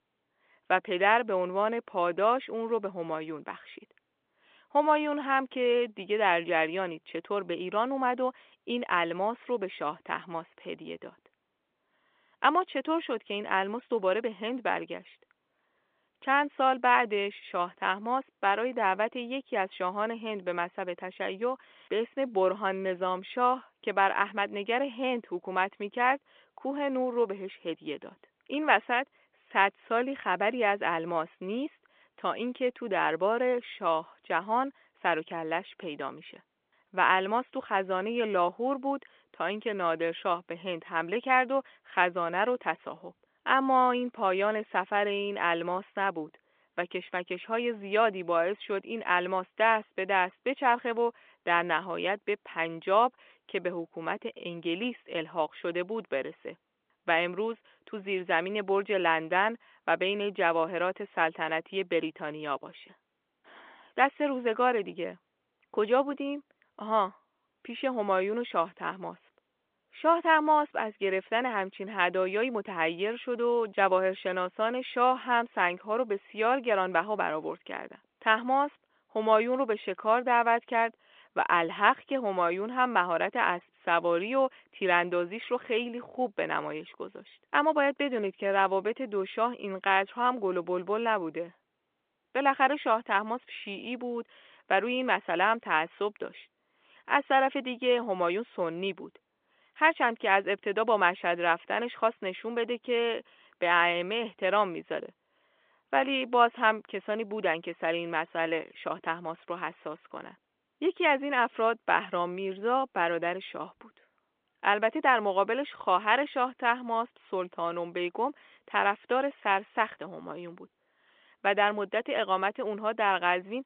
و پدر به عنوان پاداش اون رو به همایون بخشید. همایون هم که دیگه در جریانی چطور به ایران اومد و این الماس رو به شاه تحماس پدیه داد. اما چطور شد که این الماس دوباره به هند برگشت؟ چند سال بعدش شاه تحماس برای دعوت یکی از شاهان هند به مذهب تشیع به اسم برهان نظام شاه که بر احمد نگر هند حکومت می کرد کوه نور رو بهش هدیه داد. این وسط صد سالی خبری از الماس نیست تا اینکه تو دربار شاه جهان سر و کلش پیدا میشه و الماس تو خزانه لاهور بود تا اینکه نادرشاه به هند حمله کرد و خزانه رو تصاحب اما این پایان سفر این الماس نبود و کشمکش های زیادی باعث شد این الماس دست به دست بچرخه چرخه و در نهایت به پنجاب که به حکومت انگلیس الحاق شده بود برسه و امروز تو زیرزمین برج لندن و بین جواهرات سلطنتی بریتانیا باشه. دست روزگار دیگه. کجا بودیم؟ آها، پیش همایون و شاه تحماسب. شاه تحماسب از گرفتن همچین هدایایی متحیر شد و جواهرشناسان شاه هم سنگها رو بسیار گرانبها برآورد کردند. کردن. تحماسب همایون رو به شکار دعوت کرد و الحق که همایون هم مهارت اسب سواری و تیراندازیش رو خیلی خوب به نمایش گذاشت اما باید بدونید که روابط دو شاه این هم گل و بلبل بل بل نبوده بالاخره شاه تحماس شیعی بود و روی این مسئله هم تعصب داشت از طرف دیگه همایون سنی بود هرچند که از ابتدا با مشهد رفتنش خواست نشون بده که به ائمه احترام میذاره ولی باز هم کسانی بودن که سر این مسئله شاه تحماس رو حساس کنند یکی از این افراد بهرام میرزا برادر شاه بود. البته در مقابلش خواهر شاه تحماس سلطانون بیگم طرفدار سرسخت همایون بود. و در مدت اقامت اونها در غزوین